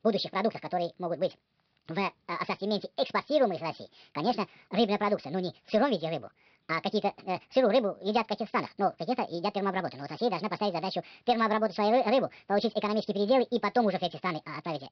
будущих продуктах, которые могут быть в ассортименте экспортируемых из России, конечно, рыбная продукция, но не в сыром виде рыбу. А какие-то э, сырую рыбу едят в каких-то странах, но какие-то едят термообработанную. Но вот Россия должна поставить задачу термообработать свою ры- рыбу, получить экономические переделы и потом уже в эти страны